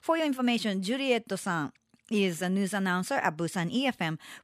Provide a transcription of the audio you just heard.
For your information, Juliet-san... He is a news announcer at Busan EFM,